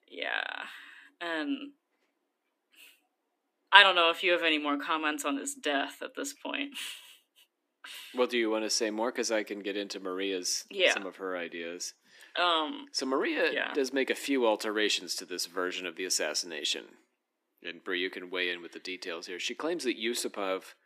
Yeah. And I don't know if you have any more comments on his death at this point. well, do you want to say more? Because I can get into Maria's yeah. some of her ideas. Um, so Maria yeah. does make a few alterations to this version of the assassination. And Brie, you can weigh in with the details here. She claims that Yusupov